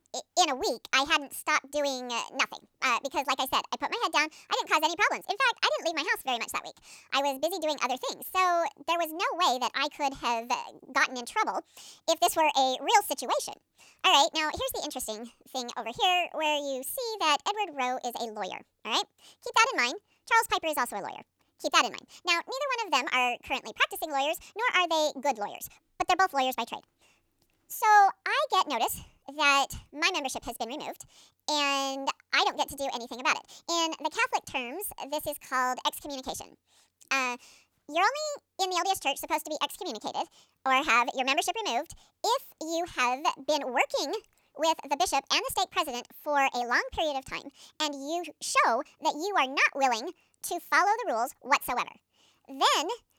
In a week, I hadn't stopped doing uh, nothing uh, because, like I said, I put my head down, I didn't cause any problems. In fact, I didn't leave my house very much that week. I was busy doing other things. So there was no way that I could have gotten in trouble if this were a real situation. All right, now here's the interesting thing over here where you see that Edward Rowe is a lawyer. All right, keep that in mind. Charles Piper is also a lawyer. Keep that in mind. Now, neither one of them are currently practicing lawyers, nor are they good lawyers, but they're both lawyers by trade. So, I get notice that my membership has been removed and I don't get to do anything about it. In the Catholic terms, this is called excommunication. Uh, you're only in the LDS Church supposed to be excommunicated or have your membership removed if you have been working with the bishop and the state president for a long period of time and you show that you are not willing to follow the rules whatsoever then